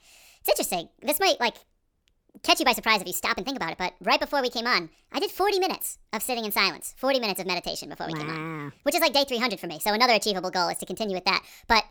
it's interesting this might like catch you by surprise if you stop and think about it but right before we came on I did 40 minutes of sitting in silence 40 minutes of meditation before we wow. came on which is like day 300 for me so another achievable goal is to continue with that but